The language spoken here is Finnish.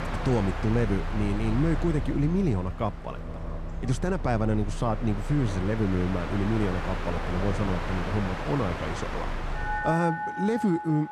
tuomittu levy niin, niin möi kuitenkin yli miljoona kappaletta. Että jos tänä päivänä niin saat niin fyysisen levy myymään yli miljoona kappaletta, niin voin sanoa, että niin hommat on aika isoillaan. Öö, levy